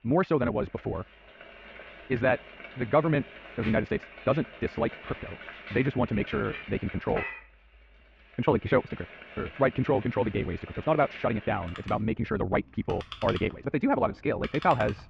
More so than it was before, is that the government of the United States doesn't dislike crypto; they just want to make sure they can control control the gateways to crypto for right control control the gateways to crypto. It's not about shutting it down; it's about making sure the right people are the gateways. But they do have a lot of scale. Like PayPal has